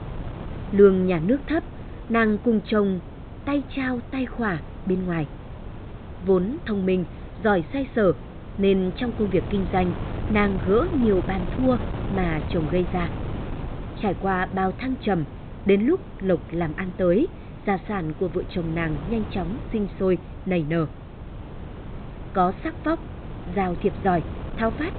Lương nhà nước thấp, nàng cùng chồng tay trao tay khỏa bên ngoài. Vốn thông minh, giỏi say sở, nên trong công việc kinh doanh, nàng gỡ nhiều bàn thua mà chồng gây ra trải qua bao thăng trầm đến lúc lộc làm ăn tới gia sản của vợ chồng nàng nhanh chóng sinh sôi nảy nở có sắc vóc giao thiệp giỏi tháo phát